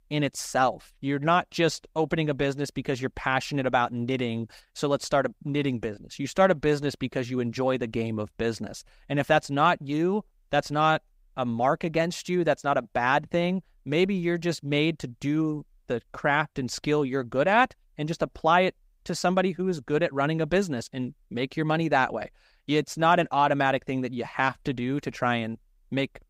in itself. You're not just opening a business because you're passionate about knitting. So let's start a knitting business. You start a business because you enjoy the game of business. And if that's not you, that's not a mark against you, that's not a bad thing. Maybe you're just made to do the craft and skill you're good at and just apply it. To somebody who is good at running a business and make your money that way. It's not an automatic thing that you have to do to try and make